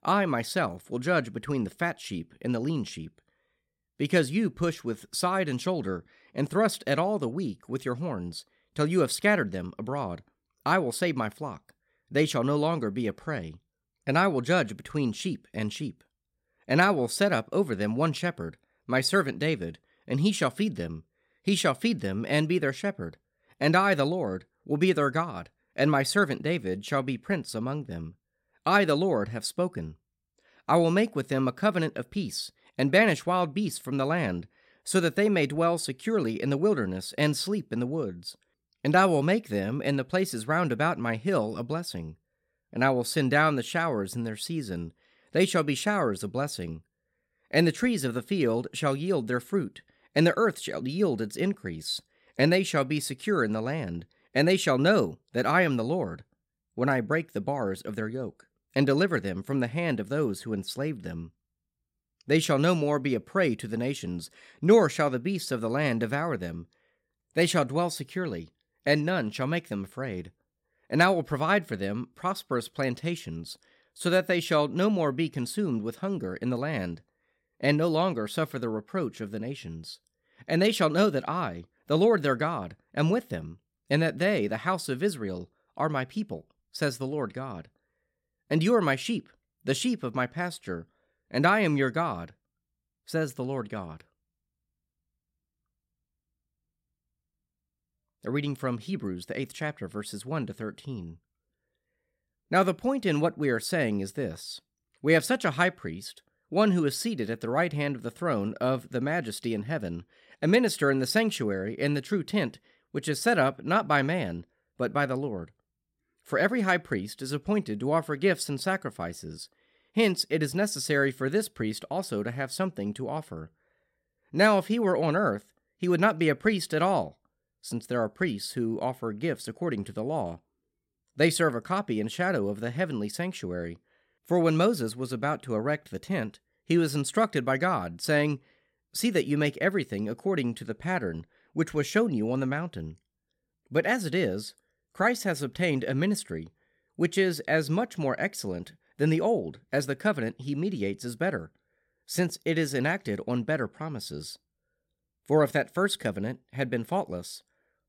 I myself will judge between the fat sheep and the lean sheep. Because you push with side and shoulder, and thrust at all the weak with your horns, till you have scattered them abroad, I will save my flock, they shall no longer be a prey. And I will judge between sheep and sheep. And I will set up over them one shepherd, my servant David, And he shall feed them. He shall feed them and be their shepherd. And I, the Lord, will be their God. And my servant David shall be prince among them. I, the Lord, have spoken. I will make with them a covenant of peace, and banish wild beasts from the land, so that they may dwell securely in the wilderness and sleep in the woods. And I will make them in the places round about my hill a blessing. And I will send down the showers in their season. They shall be showers of blessing. And the trees of the field shall yield their fruit. And the earth shall yield its increase, and they shall be secure in the land, and they shall know that I am the Lord, when I break the bars of their yoke, and deliver them from the hand of those who enslaved them. They shall no more be a prey to the nations, nor shall the beasts of the land devour them. They shall dwell securely, and none shall make them afraid. And I will provide for them prosperous plantations, so that they shall no more be consumed with hunger in the land, and no longer suffer the reproach of the nations. And they shall know that I, the Lord their God, am with them, and that they, the house of Israel, are my people, says the Lord God. And you are my sheep, the sheep of my pasture, and I am your God, says the Lord God. A reading from Hebrews, the eighth chapter, verses one to thirteen. Now, the point in what we are saying is this we have such a high priest one who is seated at the right hand of the throne of the majesty in heaven a minister in the sanctuary in the true tent which is set up not by man but by the lord for every high priest is appointed to offer gifts and sacrifices hence it is necessary for this priest also to have something to offer now if he were on earth he would not be a priest at all since there are priests who offer gifts according to the law they serve a copy and shadow of the heavenly sanctuary for when moses was about to erect the tent he was instructed by God, saying, See that you make everything according to the pattern which was shown you on the mountain. But as it is, Christ has obtained a ministry which is as much more excellent than the old as the covenant he mediates is better, since it is enacted on better promises. For if that first covenant had been faultless,